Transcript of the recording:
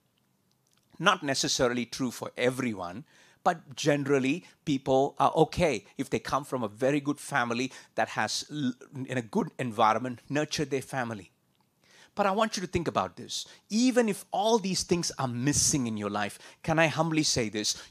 Not necessarily true for everyone, but generally, people are okay if they come from a very good family that has, in a good environment, nurtured their family. But I want you to think about this. Even if all these things are missing in your life, can I humbly say this?